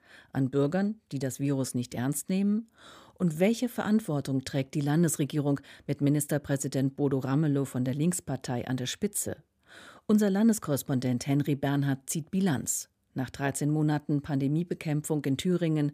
An Bürgern, die das Virus nicht ernst nehmen? Und welche Verantwortung trägt die Landesregierung mit Ministerpräsident Bodo Ramelow von der Linkspartei an der Spitze? Unser Landeskorrespondent Henry Bernhard zieht Bilanz nach 13 Monaten Pandemiebekämpfung in Thüringen,